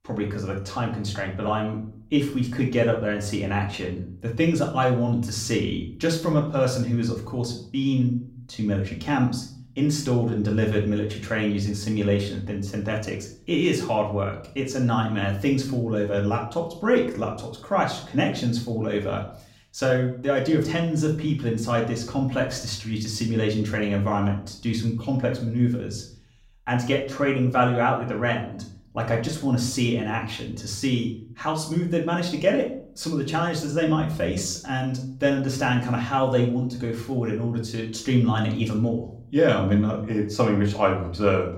probably because of the time constraint, but I'm if we could get up there and see it in action, the things that I want to see, just from a person who has, of course, been to military camps. Installed and delivered military training using simulation and synthetics, it is hard work. It's a nightmare. Things fall over, laptops break, laptops crash, connections fall over. So, the idea of tens of people inside this complex distributed simulation training environment to do some complex maneuvers and to get training value out the other end, like I just want to see it in action to see how smooth they've managed to get it, some of the challenges they might face, and then understand kind of how they want to go forward in order to streamline it even more. Yeah, I mean, it's something which I've observed.